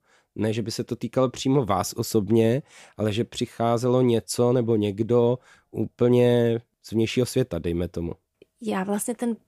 Ne, že by se to týkalo přímo vás osobně, ale že přicházelo něco nebo někdo úplně z vnějšího světa, dejme tomu. Já vlastně ten,